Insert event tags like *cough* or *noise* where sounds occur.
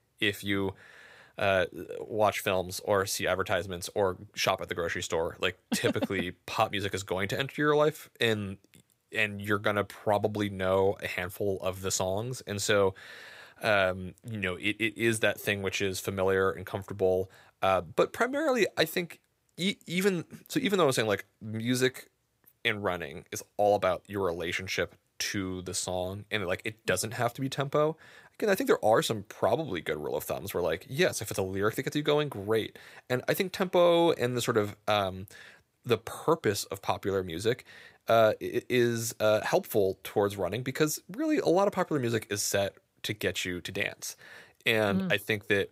if you uh, watch films or see advertisements or shop at the grocery store like typically *laughs* pop music is going to enter your life and and you're gonna probably know a handful of the songs and so um, you know, it, it is that thing which is familiar and comfortable, uh, but primarily I think e- even – so even though I'm saying like music and running is all about your relationship to the song and like it doesn't have to be tempo, again, I think there are some probably good rule of thumbs where like, yes, if it's a lyric that gets you going, great. And I think tempo and the sort of um, – the purpose of popular music uh, is uh, helpful towards running because really a lot of popular music is set – to get you to dance and mm. i think that